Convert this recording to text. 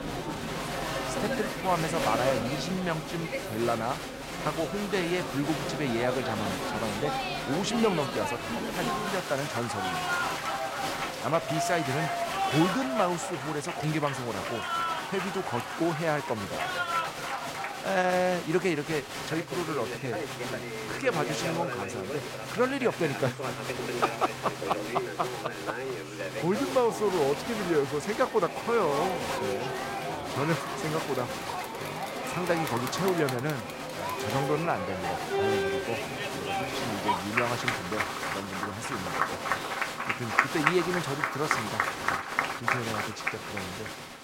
스탭들 포함해서 많아야 20명쯤 될라나 하고 홍대의불고기집에 예약을 잡았는데 50명 넘게 와서 탈탈 털렸다는 전설이 아마 비 사이드는 골든 마우스 홀에서 공개 방송을 하고 회비도 걷고 해야 할 겁니다 이렇게 이렇게 저희 프로를 어떻게 좀, 크게 봐주시는 건 감사한데, 그럴 일이 없다니까요. 골든 마우스 홀을 어떻게 빌려요? 그거 생각보다 커요. 예. 네, 전혀 생각보다. 상당히 거기 채우려면은, 저 정도는 안 됩니다. 저는 무리고, 저보다 훨씬 이제 유명하신 분들, 그런 분들이 할수 있는 거죠. 여튼, 그때 이 얘기는 저도 들었습니다. 김태훈이 형한테 직접 들었는데,